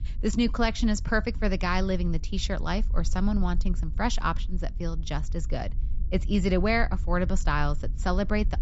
This new collection is perfect for the guy living the t-shirt life or someone wanting some fresh options that feel just as good. It's easy to wear, affordable styles that celebrate the